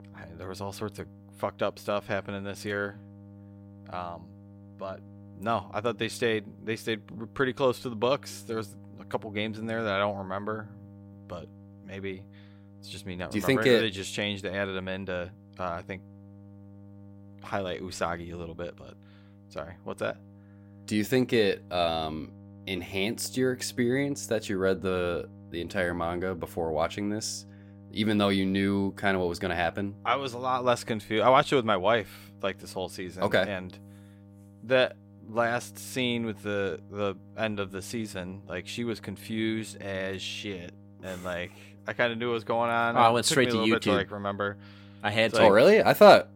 I, there was all sorts of Fucked up stuff happening this year, um but no, I thought they stayed. They stayed pretty close to the books. There's a couple games in there that I don't remember, but maybe it's just me not Do remember. you think they really just changed? They added them into, uh, I think, highlight Usagi a little bit. But sorry, what's that? Do you think it um, enhanced your experience that you read the the entire manga before watching this? Even though you knew kind of what was going to happen, I was a lot less confused. I watched it with my wife like this whole season. Okay, and that last scene with the the end of the season, like she was confused as shit, and like I kind of knew what was going on. Oh, I went it took straight me to a YouTube. Bit till, like, remember, I had so, to like, Oh, really. I thought